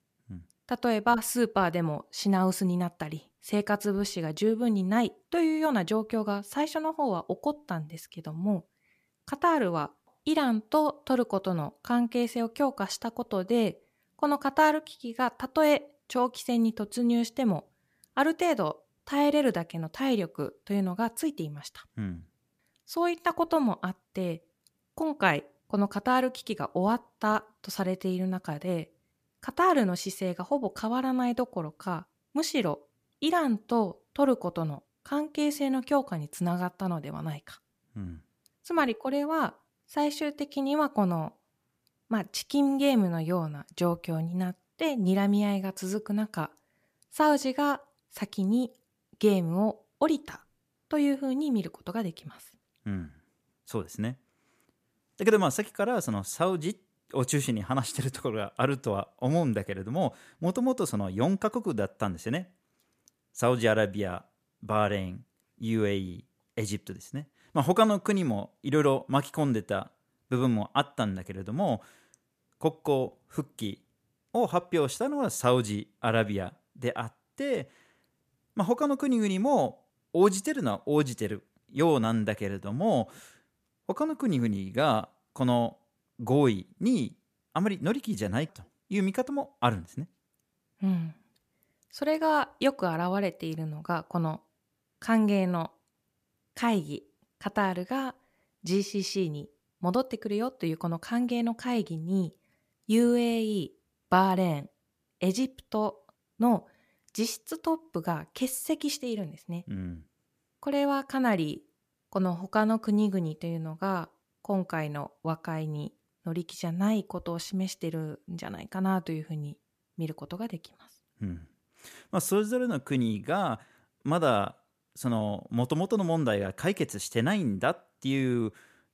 、うん、例えばスーパーでも品薄になったり生活物資が十分にないというような状況が最初の方は起こったんですけども、カタールはイランとトルコとの関係性を強化したことで、このカタール危機がたとえ長期戦に突入しても、ある程度耐えれるだけの体力というのがついていました。うん、そういったこともあって、今回このカタール危機が終わったとされている中で、カタールの姿勢がほぼ変わらないどころか、むしろイランとトルコとの関係性の強化につながったのではないか。うん、つまり、これは最終的にはこの。まあ、チキンゲームのような状況になって、睨み合いが続く中。サウジが先にゲームを降りたというふうに見ることができます。うん、そうですね。だけど、まあ、さっきからはそのサウジを中心に話しているところがあるとは思うんだけれども。もともとその四カ国だったんですよね。サウジジアアラビアバーレイン UAE エジプトです、ね、まあね他の国もいろいろ巻き込んでた部分もあったんだけれども国交復帰を発表したのはサウジアラビアであって、まあ、他の国々も応じてるのは応じてるようなんだけれども他の国々がこの合意にあまり乗り気じゃないという見方もあるんですね。うんそれがよく表れているのがこの歓迎の会議カタールが GCC に戻ってくるよというこの歓迎の会議に UAE バーレーンエジプトの実質トップが欠席しているんですね、うん。これはかなりこの他の国々というのが今回の和解に乗り気じゃないことを示しているんじゃないかなというふうに見ることができます。うんまあ、それぞれの国がまだもともとの問題が解決してないんだっていう